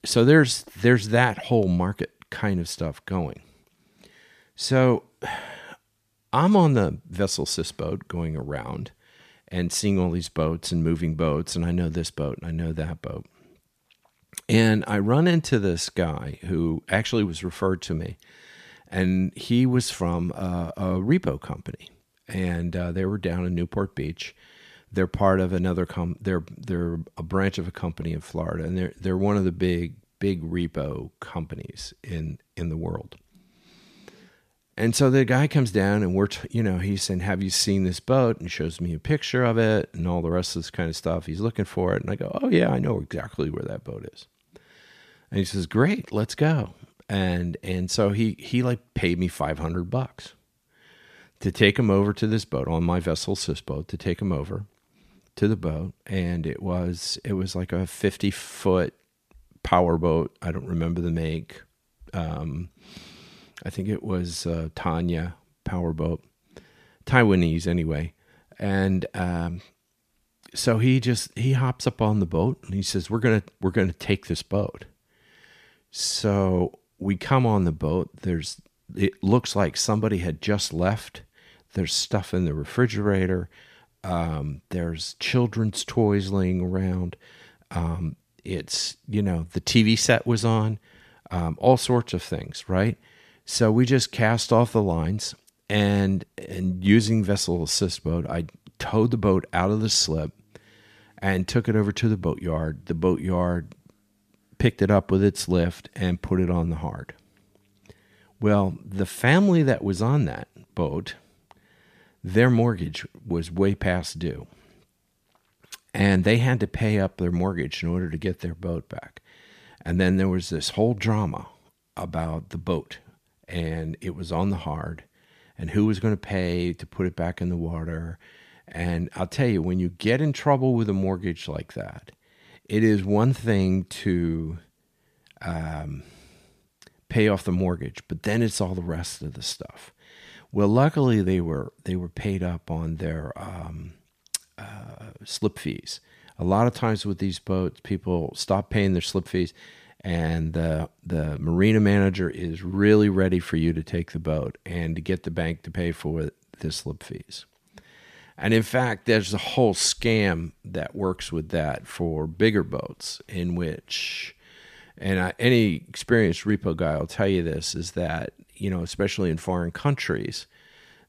so there's there's that whole market kind of stuff going so I'm on the vessel boat going around and seeing all these boats and moving boats and i know this boat and i know that boat and i run into this guy who actually was referred to me and he was from a, a repo company and uh, they were down in newport beach they're part of another com they're they're a branch of a company in florida and they're, they're one of the big big repo companies in in the world and so the guy comes down and we're t- you know, he's saying, Have you seen this boat? And shows me a picture of it and all the rest of this kind of stuff. He's looking for it, and I go, Oh yeah, I know exactly where that boat is. And he says, Great, let's go. And and so he he like paid me five hundred bucks to take him over to this boat on my vessel boat, to take him over to the boat. And it was it was like a fifty foot power boat, I don't remember the make. Um I think it was, uh, Tanya powerboat, Taiwanese anyway. And, um, so he just, he hops up on the boat and he says, we're going to, we're going to take this boat. So we come on the boat. There's, it looks like somebody had just left. There's stuff in the refrigerator. Um, there's children's toys laying around. Um, it's, you know, the TV set was on, um, all sorts of things. Right. So we just cast off the lines and, and using vessel assist boat, I towed the boat out of the slip and took it over to the boatyard. The boatyard picked it up with its lift and put it on the hard. Well, the family that was on that boat, their mortgage was way past due. And they had to pay up their mortgage in order to get their boat back. And then there was this whole drama about the boat. And it was on the hard, and who was going to pay to put it back in the water? And I'll tell you, when you get in trouble with a mortgage like that, it is one thing to um, pay off the mortgage, but then it's all the rest of the stuff. Well, luckily, they were they were paid up on their um, uh, slip fees. A lot of times with these boats, people stop paying their slip fees. And the the marina manager is really ready for you to take the boat and to get the bank to pay for it, the slip fees. And in fact, there's a whole scam that works with that for bigger boats, in which, and I, any experienced repo guy will tell you this is that you know, especially in foreign countries,